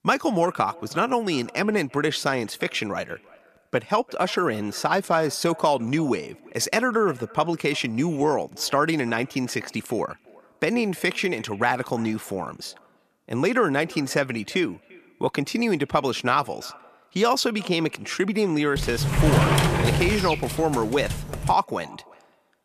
Michael Moorcock was not only an eminent British science fiction writer, but helped usher in sci fi's so called New Wave as editor of the publication New World starting in 1964, bending fiction into radical new forms. And later in 1972, while continuing to publish novels, he also became a contributing lyricist for an occasional performer with Hawkwind.